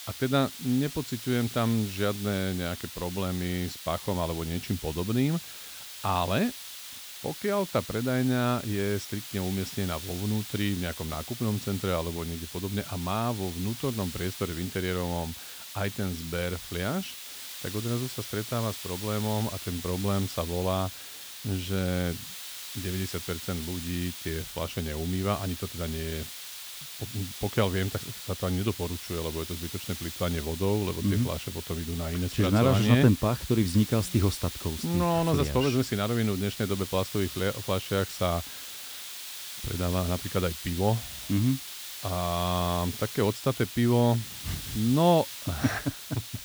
a teda nepocitujem tam žiadne nejaké problémy s pachom alebo niečím podobným, ale... Pokiaľ tá predajňa je striktne umiestnená vo vnútri, v nejakom nákupnom centre alebo niekde podobne a má vo vnútornom priestore v interiérovom aj ten zber tak odrazu sa stretáva s problémom a ten problém sa volá, že 90% ľudí tie fľaše neumýva, ani to teda nie je pokiaľ viem, tak sa to ani nedoporučuje, lebo je to zbytočné plitvanie vodou, lebo tie mm. fľaše potom idú na iné Čiže spracovanie. Čiže narážaš na ten pach, ktorý vznikal z tých ostatkov. Z tých no, fľaš. no, zase povedzme si, rovinu, v dnešnej dobe plastových fľa- fľašiach sa predáva napríklad aj pivo. Mm-hmm. A také odstaté pivo, no,